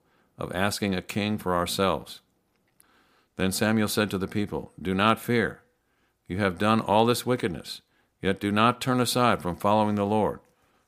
of asking a king for ourselves. Then Samuel said to the people, Do not fear, you have done all this wickedness. Yet do not turn aside from following the Lord,